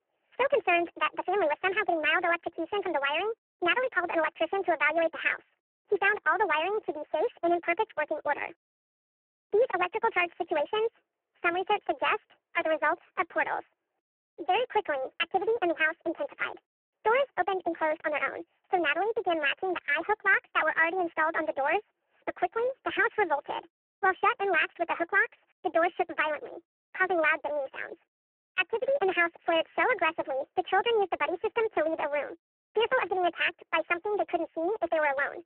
So concerned that the family was somehow getting mild electrocution from the wiring, Natalie called an electrician to evaluate the house. He found all the wiring to be safe and in perfect working order. These electrical charge situations, some research suggests, are the result of portals. Very quickly, activity in the house intensified. Doors opened and closed on their own. So, Natalie began latching the eye hook locks that were already installed on the doors. But quickly, the house revolted. While shut and latched with the hook locks, the door shook violently, causing loud banging sounds. Activity in the house flared so aggressively, the children used the buddy system to leave a room, fearful of getting attacked by something they couldn't see if they were alone.